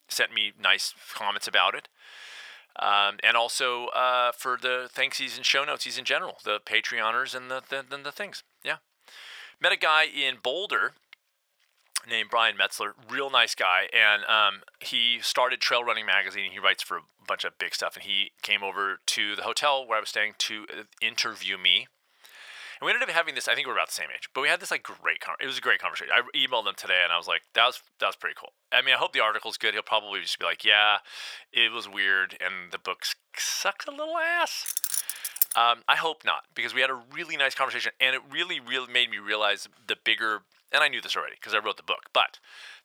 sent me nice comments about it. Um, and also uh for the thanks in show notes These in general, the Patreoners and the the, and the things. Yeah met a guy in Boulder named Brian Metzler, real nice guy, and um, he started Trail Running magazine and he writes for a bunch of big stuff, and he came over to the hotel where I was staying to interview me. And we ended up having this, I think we we're about the same age, but we had this like great. Con- it was a great conversation. I emailed him today, and I was like, that was, "That was pretty cool. I mean, I hope the article's good. he'll probably just be like, "Yeah, it was weird, and the book sucks a little ass." Um, I hope not because we had a really nice conversation and it really really made me realize the bigger, and I knew this already because I wrote the book. but